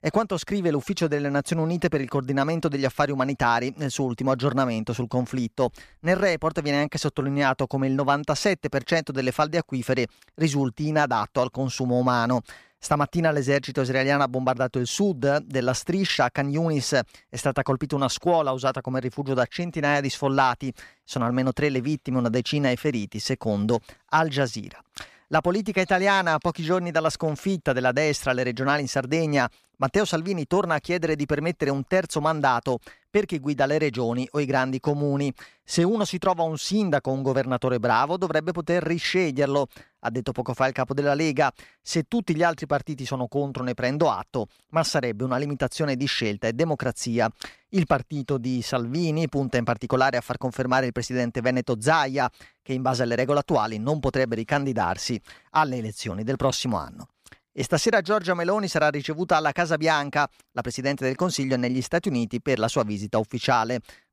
È quanto scrive l'Ufficio delle Nazioni Unite per il Coordinamento degli Affari Umanitari nel suo ultimo aggiornamento sul conflitto. Nel report viene anche sottolineato come il 97% delle falde acquifere risulti inadatto al consumo umano. Stamattina l'esercito israeliano ha bombardato il sud della striscia. A Can è stata colpita una scuola usata come rifugio da centinaia di sfollati. Sono almeno tre le vittime, una decina i feriti, secondo Al Jazeera. La politica italiana, a pochi giorni dalla sconfitta della destra alle regionali in Sardegna, Matteo Salvini torna a chiedere di permettere un terzo mandato perché guida le regioni o i grandi comuni. Se uno si trova un sindaco o un governatore bravo dovrebbe poter risceglierlo, ha detto poco fa il Capo della Lega. Se tutti gli altri partiti sono contro ne prendo atto, ma sarebbe una limitazione di scelta e democrazia. Il partito di Salvini punta in particolare a far confermare il presidente Veneto Zaia che in base alle regole attuali non potrebbe ricandidarsi alle elezioni del prossimo anno. E stasera Giorgia Meloni sarà ricevuta alla Casa Bianca, la Presidente del Consiglio negli Stati Uniti, per la sua visita ufficiale.